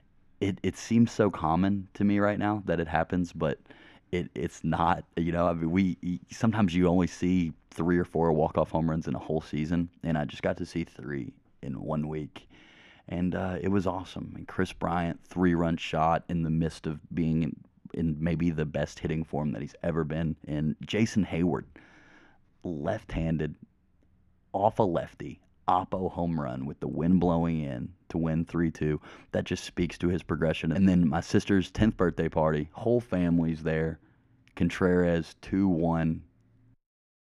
It it seems so common to me right now that it happens, but. It, it's not you know I mean, we sometimes you only see three or four walk-off home runs in a whole season and i just got to see three in one week and uh, it was awesome and chris bryant three run shot in the midst of being in, in maybe the best hitting form that he's ever been and jason hayward left-handed off a lefty oppo home run with the wind blowing in to win 3-2 that just speaks to his progression and then my sister's 10th birthday party whole family's there contreras 2-1 one,